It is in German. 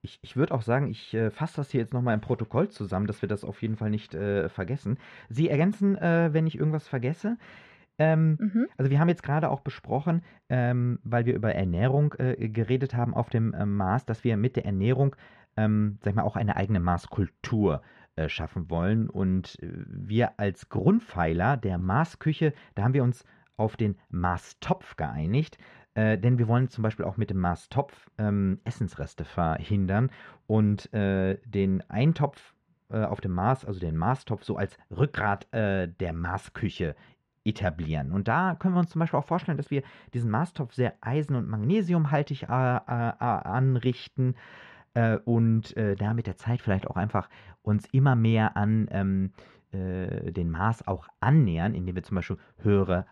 ich, ich würde auch sagen, ich äh, fasse das hier jetzt nochmal im Protokoll zusammen, dass wir das auf jeden Fall nicht äh, vergessen. Sie ergänzen, äh, wenn ich irgendwas vergesse? Ähm, mhm. Also wir haben jetzt gerade auch besprochen, ähm, weil wir über Ernährung äh, geredet haben auf dem Mars, dass wir mit der Ernährung, ähm, sag ich mal, auch eine eigene Marskultur äh, schaffen wollen. Und wir als Grundpfeiler der Marsküche, da haben wir uns auf den Maßtopf geeinigt, äh, denn wir wollen zum Beispiel auch mit dem Maßtopf ähm, Essensreste verhindern und äh, den Eintopf äh, auf dem Mars, also den Maßtopf, so als Rückgrat äh, der Marsküche etablieren und da können wir uns zum Beispiel auch vorstellen, dass wir diesen Maßtopf sehr Eisen und Magnesiumhaltig a- a- anrichten äh, und äh, damit mit der Zeit vielleicht auch einfach uns immer mehr an ähm, äh, den Mars auch annähern, indem wir zum Beispiel höhere